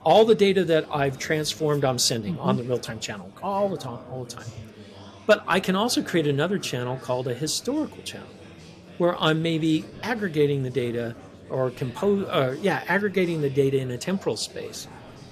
all the data that I've transformed, I'm sending mm-hmm. on the real time channel all the time. But I can also create another channel called a historical channel where I'm maybe aggregating the data or compose, or, yeah, aggregating the data in a temporal space